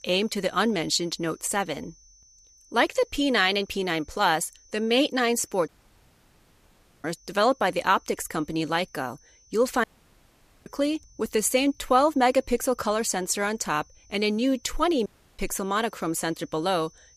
aimed to the unmentioned Note 7. Like the P9 and P9 Plus, the Mate 9 sports cameras developed by the optics company Leica, you'll find vertically with the same 12 megapixel color sensor on top and a new 20 megapixel monochrome sensor below